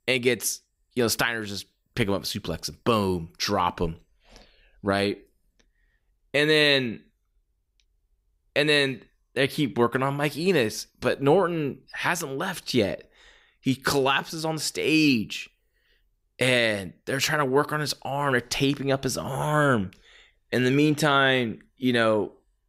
and gets you know Steiner's just pick him up, with a suplex and boom, drop him, right? And then and then they keep working on Mike Enos, but Norton hasn't left yet. He collapses on the stage, and they're trying to work on his arm. They're taping up his arm. In the meantime, you know,